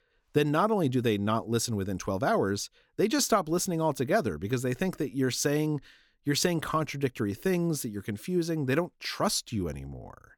then not only do they not listen within 12 hours, they just stop listening altogether because they think that you're saying you're saying contradictory things, that you're confusing, they don't trust you anymore.